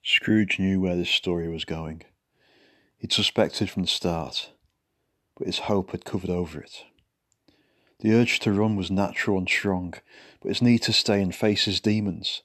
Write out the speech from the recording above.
Scrooge knew where this story was going. He'd suspected from the start, but his hope had covered over it. The urge to run was natural and strong, but his need to stay and face his demons,